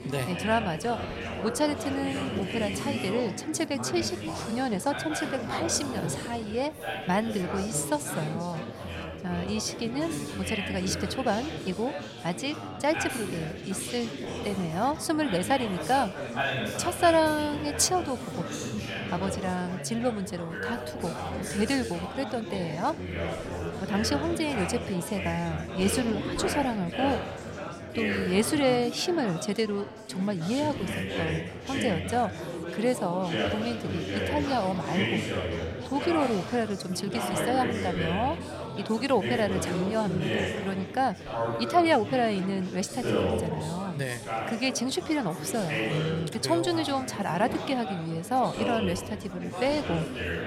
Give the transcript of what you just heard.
네, 드라마죠. 모차르트는 오페라 차이대를 1779년에서 1780년 사이에 만들고 있었어요. 이 시기는 모차르트가 20대 초반이고 아직 짤지 부르게 있을 때네요. 24살이니까 첫사랑에 치어도 보고 아버지랑 진로 문제로 다투고 또 대들고 그랬던 때예요. 당시 황제인 요제프 2세가 예술을 아주 사랑하고 또이 예술의 힘을 제대로 정말 이해하고 있었던 황제였죠. 그래서 국민들이 이탈리아어 말고 독일어로 오페라를 좀 즐길 수 있어야 한다며, 이 독일어 오페라를 장려합니다. 그러니까, 이탈리아 오페라에 있는 레스타티브 있잖아요. 네. 그게 증시필는 없어요. 음, 청중이좀잘 알아듣게 하기 위해서, 이런 레스타티브를 빼고,